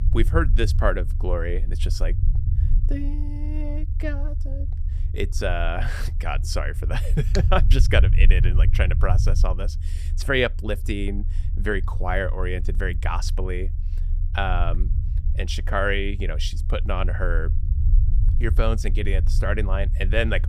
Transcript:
we've heard this part of Glory and it's just like it's uh god, sorry for that. I'm just kind of in it and like trying to process all this. It's very uplifting, very choir oriented, very gospely. Um and Shikari, you know, she's putting on her your Phones and getting at the starting line, and then, like,